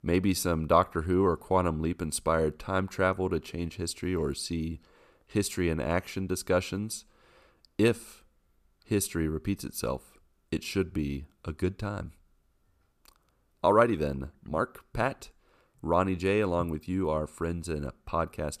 Maybe some Doctor Who or Quantum Leap inspired time travel to change history or see history in action discussions. If history repeats itself, it should be a good time. Alrighty then. Mark, Pat, ronnie j along with you our friends and a